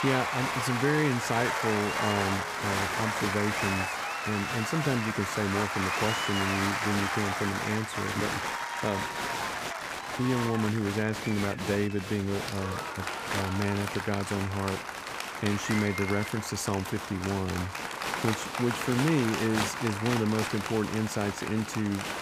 yeah uh, some very insightful um, uh observations and and sometimes you can say more from a question than you than you can from an answer, but um mm-hmm. uh, the young woman who was asking about David being a, a, a man after God's own heart, and she made the reference to Psalm fifty-one, which which for me is is one of the most important insights into